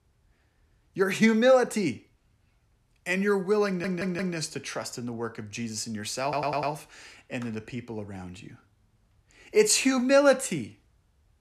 Your humility and your willingness to trust in the work of Jesus in yourself and in the people around you. It's humility.